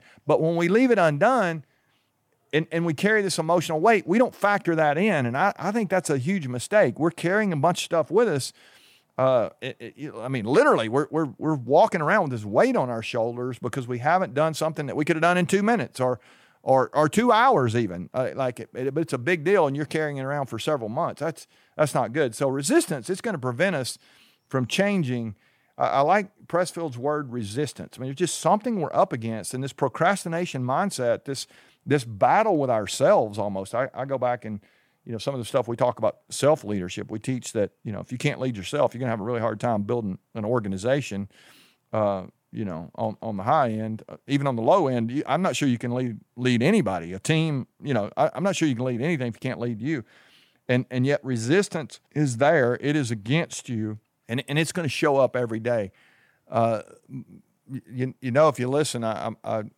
but when we leave it undone and, and we carry this emotional weight we don't factor that in and I, I think that's a huge mistake we're carrying a bunch of stuff with us uh, it, it, i mean literally're we're, we're, we're walking around with this weight on our shoulders because we haven't done something that we could have done in two minutes or or or two hours even uh, like it, it, it's a big deal and you're carrying it around for several months that's that's not good so resistance it's going to prevent us from changing. i like pressfield's word resistance. i mean, it's just something we're up against in this procrastination mindset, this this battle with ourselves almost. I, I go back and, you know, some of the stuff we talk about self-leadership. we teach that, you know, if you can't lead yourself, you're going to have a really hard time building an organization. Uh, you know, on, on the high end, uh, even on the low end, i'm not sure you can lead, lead anybody. a team, you know, I, i'm not sure you can lead anything if you can't lead you. And and yet resistance is there. it is against you. And it's going to show up every day, uh, you, you know if you listen, I I